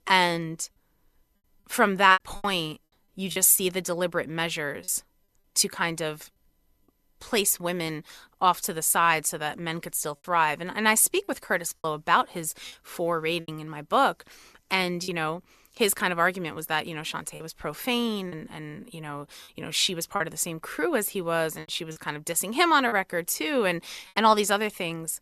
And from that point, you just see the deliberate measures to kind of place women off to the side so that men could still thrive. And and I speak with Curtis Blow about his four rating in my book. And, you know, his kind of argument was that you know shantae was profane and and you know you know she was part of the same crew as he was and she was kind of dissing him on a record too and and all these other things